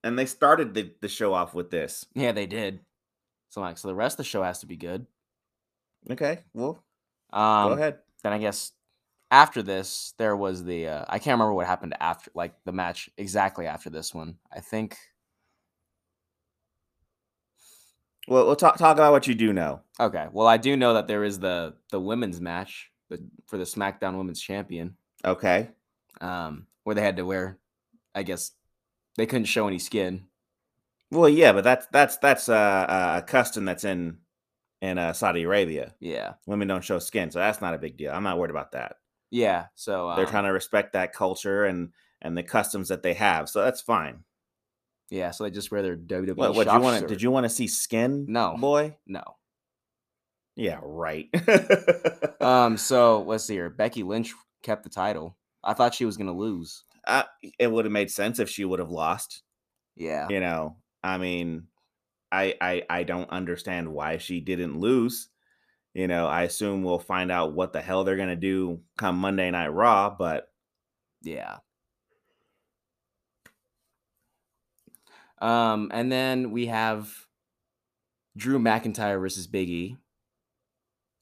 and they started the, the show off with this. Yeah, they did. So I'm like, so the rest of the show has to be good. Okay, well, um, go ahead. Then I guess after this, there was the uh, I can't remember what happened after, like the match exactly after this one. I think. Well, we'll talk talk about what you do know. Okay. Well, I do know that there is the the women's match for the SmackDown Women's Champion. Okay. Um, where they had to wear, I guess they couldn't show any skin. Well, yeah, but that's that's that's uh, a custom that's in in uh, Saudi Arabia. Yeah. Women don't show skin, so that's not a big deal. I'm not worried about that. Yeah. So uh, they're trying to respect that culture and and the customs that they have, so that's fine yeah so they just wear their wwe what, what, do you wanna, did you want to see skin no boy no yeah right um, so let's see here becky lynch kept the title i thought she was gonna lose uh, it would have made sense if she would have lost yeah you know i mean I, I i don't understand why she didn't lose you know i assume we'll find out what the hell they're gonna do come monday night raw but yeah um and then we have drew mcintyre versus big e